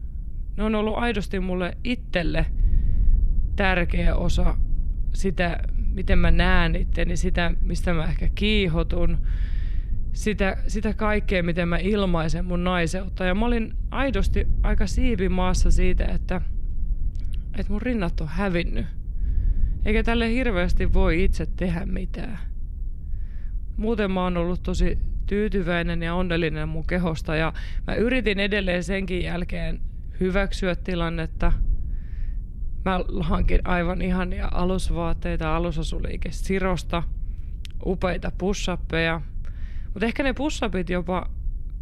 Ne on ollut aidosti mulle itselle tärkeä osa sitä, miten mä näen itteni, sitä, mistä mä ehkä kiihotun, sitä, sitä kaikkea, miten mä ilmaisen mun naiseutta. Ja mä olin aidosti aika maassa siitä, että, että mun rinnat on hävinnyt. Eikä tälle hirveästi voi itse tehdä mitään. Muuten mä oon ollut tosi tyytyväinen ja onnellinen mun kehosta. Ja mä yritin edelleen senkin jälkeen hyväksyä tilannetta. Mä hankin aivan ihania alusvaatteita, alusasuliike Sirosta, upeita pussappeja. Mutta ehkä ne pussapit jopa